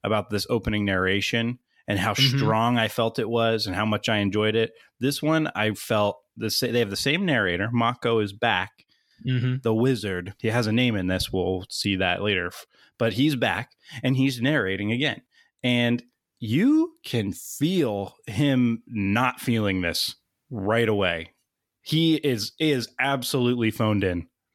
about this opening narration and how mm-hmm. strong I felt it was and how much I enjoyed it. This one I felt the sa- they have the same narrator. Mako is back, mm-hmm. the wizard. He has a name in this. We'll see that later, but he's back and he's narrating again and. You can feel him not feeling this right away. He is is absolutely phoned in